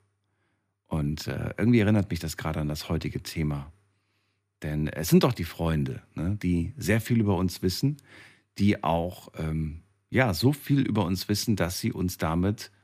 Und irgendwie erinnert mich das gerade an das heutige Thema. Denn es sind doch die Freunde, die sehr viel über uns wissen, die auch ja, so viel über uns wissen, dass sie uns damit